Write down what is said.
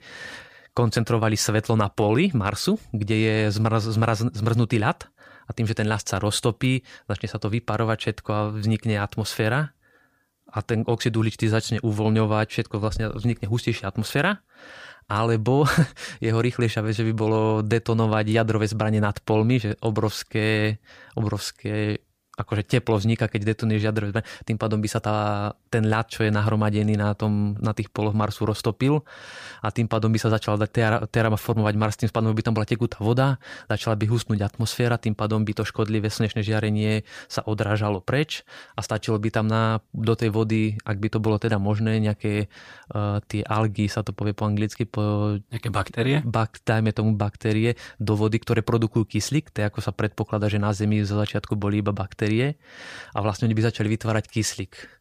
koncentrovali svetlo na poli Marsu, kde je zmrz, zmrz, zmrznutý ľad a tým, že ten ľas sa roztopí, začne sa to vyparovať všetko a vznikne atmosféra a ten oxid uhličitý začne uvoľňovať všetko, vlastne vznikne hustejšia atmosféra alebo jeho rýchlejšia vec, že by bolo detonovať jadrové zbranie nad polmi, že obrovské, obrovské akože teplo vzniká, keď detonuje jadro. Tým pádom by sa tá, ten ľad, čo je nahromadený na, tom, na, tých poloch Marsu, roztopil a tým pádom by sa začala dať terama formovať Mars, tým pádom by tam bola tekutá voda, začala by hustnúť atmosféra, tým pádom by to škodlivé slnečné žiarenie sa odrážalo preč a stačilo by tam na, do tej vody, ak by to bolo teda možné, nejaké uh, tie algy, sa to povie po anglicky, po, nejaké baktérie? dajme tomu baktérie do vody, ktoré produkujú kyslík, tak ako sa predpokladá, že na Zemi zo za začiatku boli iba baktérie a vlastne oni by začali vytvárať kyslík.